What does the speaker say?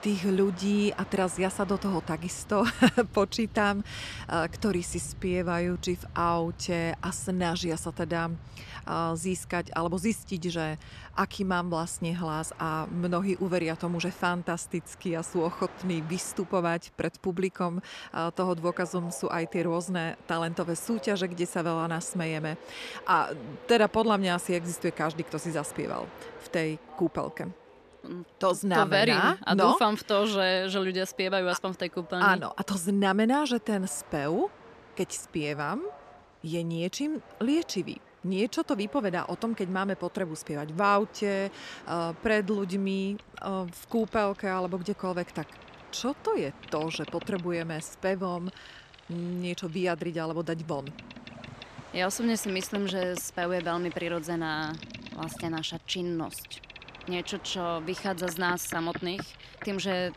tých ľudí, a teraz ja sa do toho takisto počítam, ktorí si spievajú, či v aute a snažia sa teda získať, alebo zistiť, že aký mám vlastne hlas. A mnohí uveria tomu, že fantastický a sú ochotní vystupovať pred publikom toho, dôkazom sú aj tie rôzne talentové súťaže, kde sa veľa nasmejeme. A teda podľa mňa asi existuje každý, kto si zaspieval v tej kúpelke. To znamená... To verím a no, dúfam v to, že, že ľudia spievajú aspoň v tej kúpelni. Áno, a to znamená, že ten spev, keď spievam, je niečím liečivý. Niečo to vypovedá o tom, keď máme potrebu spievať v aute, pred ľuďmi, v kúpelke alebo kdekoľvek, tak čo to je to, že potrebujeme s pevom niečo vyjadriť alebo dať von? Ja osobne si myslím, že spev je veľmi prirodzená vlastne naša činnosť. Niečo, čo vychádza z nás samotných, tým, že